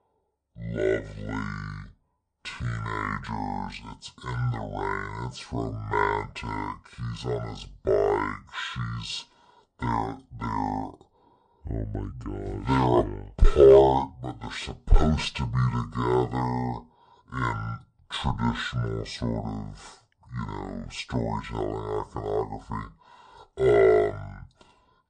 lovely teenagers. It's in the rain. It's romantic. He's on his bike. She's there. There. Oh my god. They're yeah. apart, but they're supposed to be together in traditional sort of you know storytelling iconography. Um,